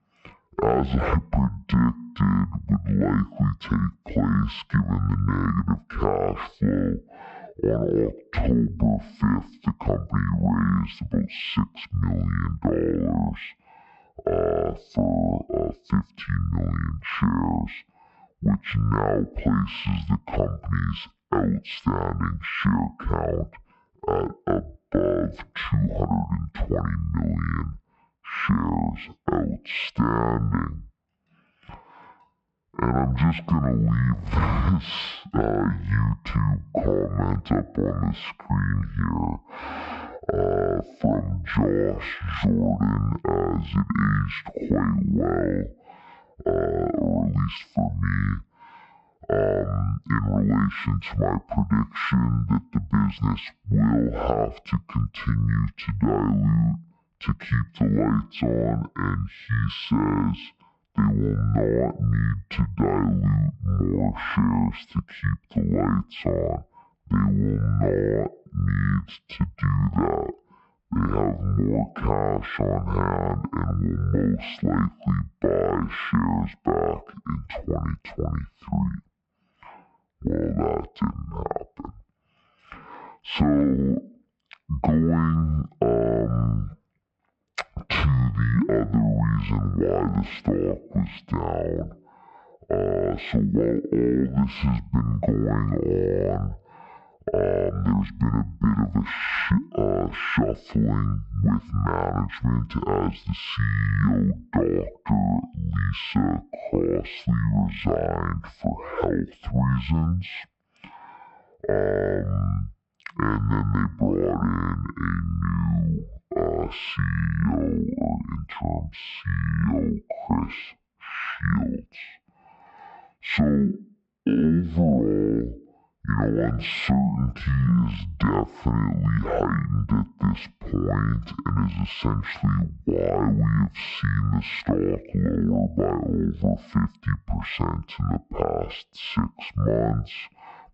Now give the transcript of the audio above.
as I predicted would likely take place given the negative cash flow on October 5th the company raised about six million dollars uh, for uh, 15 million shares which now places the company's outstanding share count at above 220 million. Shares outstanding. And I'm just going to leave this uh, YouTube comment up on the screen here uh, from Josh Jordan as it aged quite well, uh, or at least for me, um, in relation to my prediction that the business will have to continue to dilute to keep the lights on. And he says they will not need to dilute more shares to keep the lights on. They will not need to do that. They have more cash on hand and will most likely buy shares back in 2023. Well, that didn't happen. So, Going um, to the other reason why the stock was down. Uh, so, while all this has been going on, um, there's been a bit of a sh- uh, shuffling with management as the CEO, Dr. Lisa Crossley, resigned for health reasons. Um, and then they brought in a new uh, CEO or interim CEO, Chris Shields. So, overall, you know, uncertainty is definitely heightened at this point and is essentially why we have seen the stock lower by over 50% in the past six months.